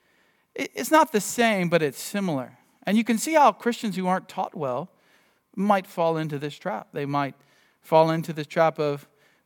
It's not the same, but it's similar. And you can see how Christians who aren't taught well might fall into this trap. They might fall into this trap of,